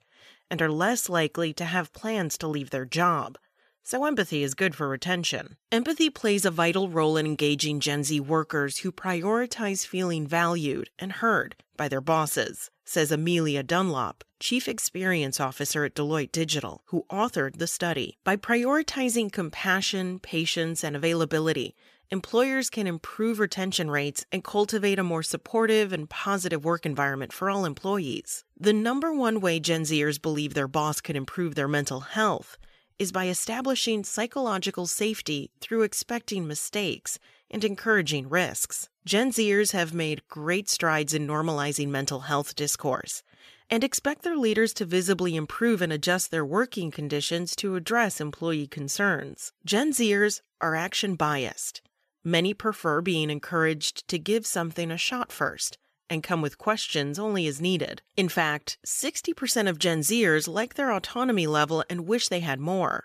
and are less likely to have plans to leave their job. So empathy is good for retention. Empathy plays a vital role in engaging Gen Z workers who prioritize feeling valued and heard by their bosses, says Amelia Dunlop, Chief Experience Officer at Deloitte Digital, who authored the study. By prioritizing compassion, patience, and availability, employers can improve retention rates and cultivate a more supportive and positive work environment for all employees. The number one way Gen Zers believe their boss can improve their mental health. Is by establishing psychological safety through expecting mistakes and encouraging risks. Gen Zers have made great strides in normalizing mental health discourse and expect their leaders to visibly improve and adjust their working conditions to address employee concerns. Gen Zers are action biased. Many prefer being encouraged to give something a shot first. And come with questions only as needed. In fact, 60% of Gen Zers like their autonomy level and wish they had more.